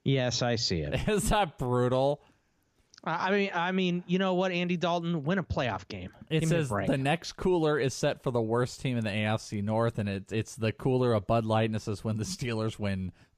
Yes, I see it. is that brutal? I mean, I mean, you know what? Andy Dalton win a playoff game. Give it says the next cooler is set for the worst team in the AFC North, and it's it's the cooler of Bud Light. is when the Steelers win,